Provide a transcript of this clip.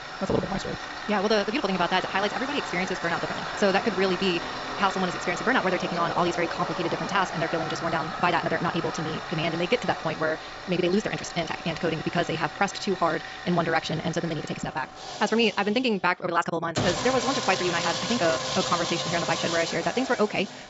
that's a little bit of my story. Yeah. Well, the the beautiful thing about that is it highlights everybody experiences burnout differently. So that could really be how someone is experiencing burnout where they're taking on all these very complicated different tasks and they're feeling just worn down by that and that they're not able to meet demand and they get to that point where maybe they lose their interest in tech and coding because they have pressed too hard in one direction and so then they need to take a step back. As for me, I've been thinking back over the last couple of months cuz there was once or twice where you and I had I think a a conversation here on the bike shed where I shared that things were okay,